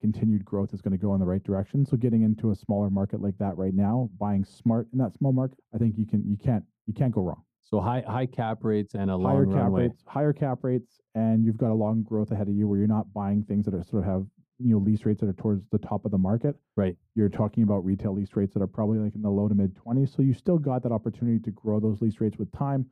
growth is going to go in the right direction. So getting into a smaller market like that right now, buying smart in that small market, I think you can you can't you can't go wrong. So high, high cap rates and a long cap runway. rates Higher cap rates and you've got a long growth ahead of you where you're not buying things that are sort of have, you know, lease rates that are towards the top of the market. Right. You're talking about retail lease rates that are probably like in the low to mid 20s. So you still got that opportunity to grow those lease rates with time.